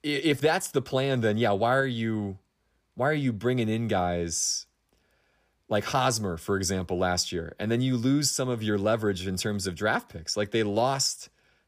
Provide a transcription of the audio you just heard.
if that's the plan, then yeah, why are you, why are you bringing in guys like Hosmer, for example, last year, and then you lose some of your leverage in terms of draft picks. Like they lost